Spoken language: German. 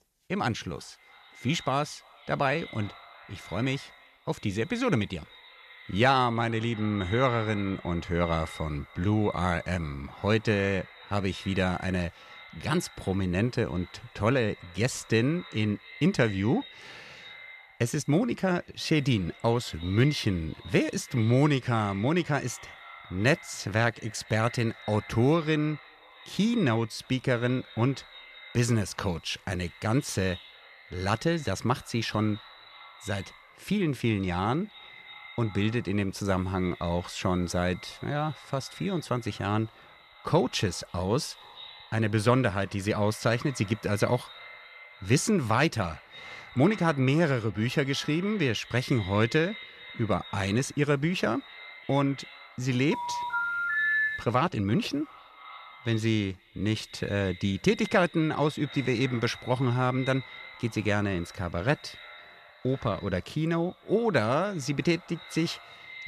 im Anschluss. Viel Spaß dabei und ich freue mich auf diese Episode mit dir. Ja, meine lieben Hörerinnen und Hörer von Blue RM, heute habe ich wieder eine ganz prominente und tolle Gästin in Interview. Es ist Monika Schedin aus München. Wer ist Monika? Monika ist Netzwerkexpertin, Autorin, Keynote Speakerin und Business Coach, eine ganze Latte, das macht sie schon seit vielen, vielen Jahren und bildet in dem Zusammenhang auch schon seit ja, fast 24 Jahren Coaches aus. Eine Besonderheit, die sie auszeichnet, sie gibt also auch Wissen weiter. Monika hat mehrere Bücher geschrieben, wir sprechen heute über eines ihrer Bücher und sie lebt privat in München, wenn sie nicht die Tätigkeiten ausübt, die wir eben besprochen haben, dann geht sie gerne ins Kabarett, Oper oder Kino oder sie betätigt sich